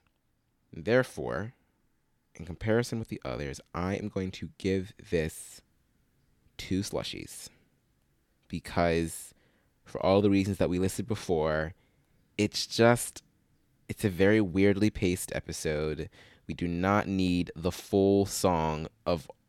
and therefore in comparison with the others I am going to give this two slushies because for all the reasons that we listed before it's just it's a very weirdly paced episode we do not need the full song of all